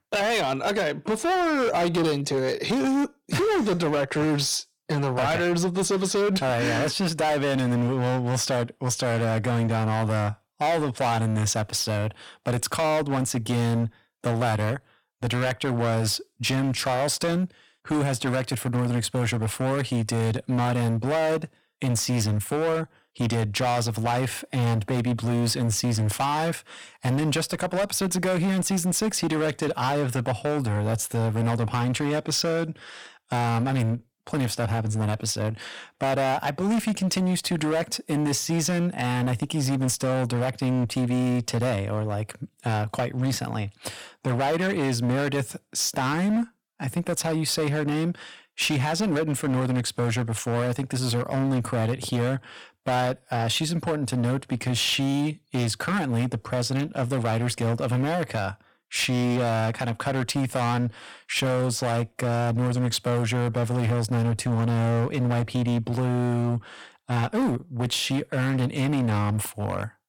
uh, hang on okay before i get into it who who, who are the directors And the writers okay. of this episode. All right, yeah, let's just dive in, and then we'll we'll start we'll start uh, going down all the all the plot in this episode. But it's called once again the letter. The director was Jim Charleston, who has directed for Northern Exposure before. He did Mud and Blood in season four. He did Jaws of Life and Baby Blues in season five, and then just a couple episodes ago here in season six, he directed Eye of the Beholder. That's the Ronaldo Pine Tree episode. Um, I mean. Plenty of stuff happens in that episode. But uh, I believe he continues to direct in this season. And I think he's even still directing TV today or like uh, quite recently. The writer is Meredith Stein. I think that's how you say her name. She hasn't written for Northern Exposure before. I think this is her only credit here. But uh, she's important to note because she is currently the president of the Writers Guild of America. She uh, kind of cut her teeth on shows like uh, Northern Exposure, Beverly Hills 90210, NYPD Blue, uh, ooh, which she earned an Emmy nom for